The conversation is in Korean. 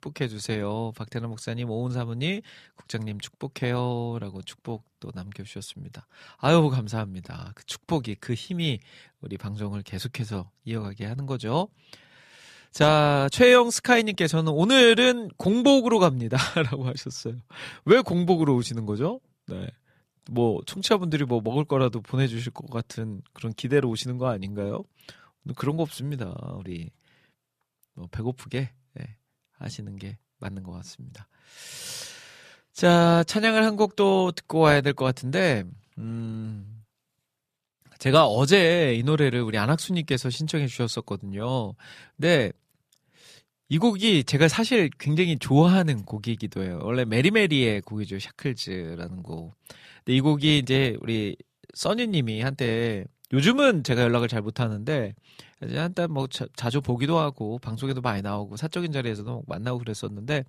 주세요. 박태나 목사님, 오은사모님 국장님 축복해요라고 축복도 남겨 주셨습니다. 아유, 감사합니다. 그 축복이 그 힘이 우리 방송을 계속해서 이어가게 하는 거죠. 자, 최영 스카이 님께 서는 오늘은 공복으로 갑니다라고 하셨어요. 왜 공복으로 오시는 거죠? 네. 뭐 청취자분들이 뭐 먹을 거라도 보내 주실 것 같은 그런 기대로 오시는 거 아닌가요? 그런 거 없습니다. 우리 뭐 배고프게, 네, 하시는 게 맞는 것 같습니다. 자, 찬양을 한 곡도 듣고 와야 될것 같은데, 음, 제가 어제 이 노래를 우리 안학수님께서 신청해 주셨었거든요. 근데 이 곡이 제가 사실 굉장히 좋아하는 곡이기도 해요. 원래 메리메리의 곡이죠. 샤클즈라는 곡. 근데 이 곡이 이제 우리 써니님이 한때 요즘은 제가 연락을 잘못 하는데 이제 한때 뭐 자, 자주 보기도 하고 방송에도 많이 나오고 사적인 자리에서도 막 만나고 그랬었는데